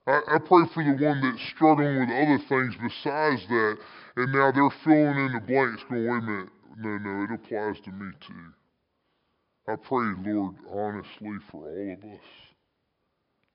I, I pray for the one that's struggling with other things besides that, and now they're filling in the blanks, going, wait a minute. No, no, it applies to me too. I pray, Lord, honestly for all of us